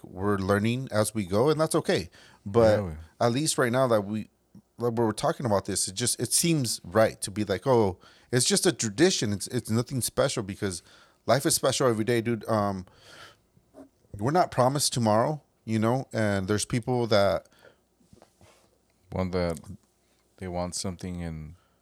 we're learning as we go, and that's okay. But yeah, we, at least right now that we, like, we're talking about this, it just it seems right to be like, oh, it's just a tradition. It's it's nothing special because life is special every day, dude. Um We're not promised tomorrow, you know. And there's people that want that they want something, and